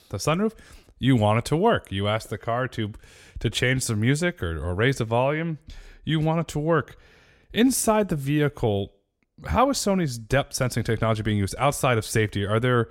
the sunroof you want it to work you ask the car to, to change the music or, or raise the volume you want it to work inside the vehicle how is Sony's depth sensing technology being used outside of safety? Are there